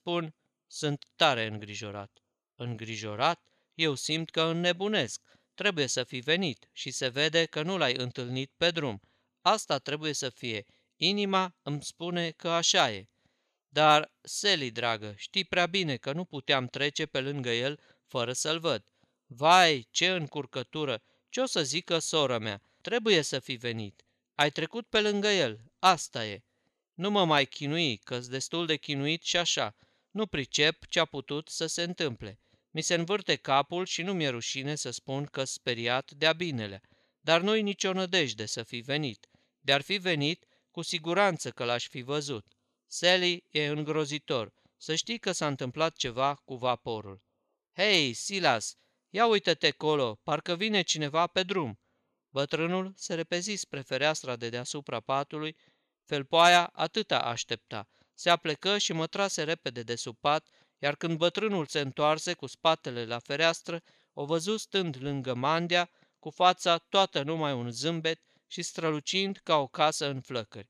spun, sunt tare îngrijorat." Îngrijorat? Eu simt că îmi nebunesc. Trebuie să fi venit și se vede că nu l-ai întâlnit pe drum. Asta trebuie să fie." Inima îmi spune că așa e. Dar, Sally, dragă, știi prea bine că nu puteam trece pe lângă el fără să-l văd. Vai, ce încurcătură! Ce o să zică sora mea? Trebuie să fi venit. Ai trecut pe lângă el. Asta e. Nu mă mai chinui, că destul de chinuit și așa. Nu pricep ce a putut să se întâmple. Mi se învârte capul și nu-mi e rușine să spun că speriat de abinele. Dar noi i nicio nădejde să fi venit. De-ar fi venit, cu siguranță că l-aș fi văzut. Sally e îngrozitor. Să știi că s-a întâmplat ceva cu vaporul. Hei, Silas, ia uite te colo, parcă vine cineva pe drum. Bătrânul se repezi spre fereastra de deasupra patului, felpoaia atâta aștepta. Se aplecă și mă trase repede de sub pat, iar când bătrânul se întoarse cu spatele la fereastră, o văzu stând lângă mandia, cu fața toată numai un zâmbet, și strălucind ca o casă în flăcări.